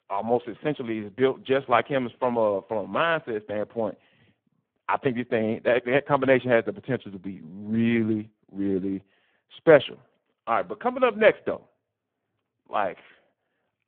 almost essentially is built just like him is from, a, from a mindset standpoint i think this thing that that combination has the potential to be really really special all right but coming up next though like